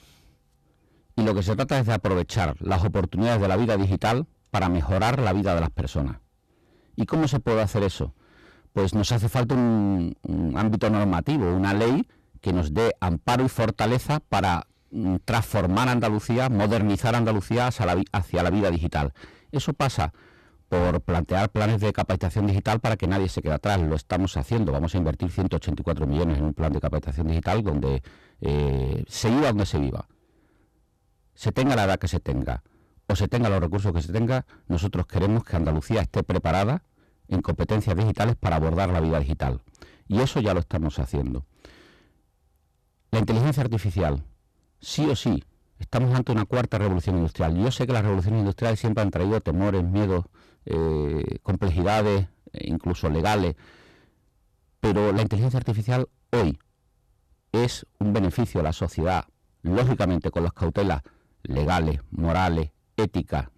Y lo que se trata es de aprovechar las oportunidades de la vida digital para mejorar la vida de las personas. ¿Y cómo se puede hacer eso? Pues nos hace falta un, un ámbito normativo, una ley que nos dé amparo y fortaleza para transformar Andalucía, modernizar Andalucía hacia la, hacia la vida digital. Eso pasa por plantear planes de capacitación digital para que nadie se quede atrás. Lo estamos haciendo. Vamos a invertir 184 millones en un plan de capacitación digital donde eh, se viva donde se viva. Se tenga la edad que se tenga o se tenga los recursos que se tenga, nosotros queremos que Andalucía esté preparada en competencias digitales para abordar la vida digital. Y eso ya lo estamos haciendo. La inteligencia artificial. Sí o sí, estamos ante una cuarta revolución industrial. Yo sé que las revoluciones industriales siempre han traído temores, miedos, eh, complejidades, incluso legales. Pero la inteligencia artificial hoy es un beneficio a la sociedad, lógicamente con las cautelas. Legales, morales, éticas,